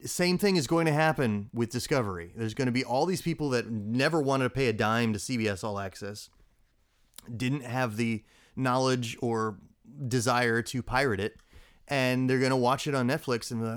same thing is going to happen with Discovery. There's going to be all these people that never wanted to pay a dime to CBS All Access. Didn't have the knowledge or desire to pirate it. and they're gonna watch it on Netflix and be